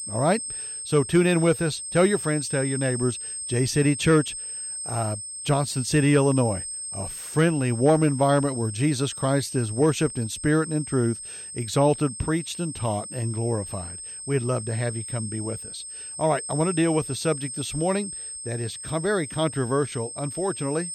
all right so tune in with us tell your friends tell your neighbors j city church uh, johnson city illinois a friendly warm environment where jesus christ is worshipped in spirit and in truth exalted preached and taught and glorified we'd love to have you come be with us all right i want to deal with a subject this morning that is con- very controversial unfortunately